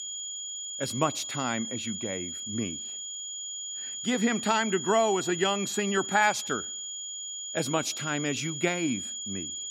as much time as you gave me. Give him time to grow as a young senior pastor as much time as you gave me.